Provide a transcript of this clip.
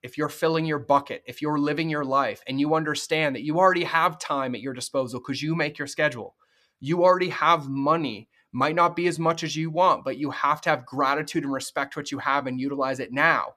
if you're filling your bucket, if you're living your life and you understand that you already have time at your disposal because you make your schedule, you already have money. Might not be as much as you want, but you have to have gratitude and respect what you have and utilize it now.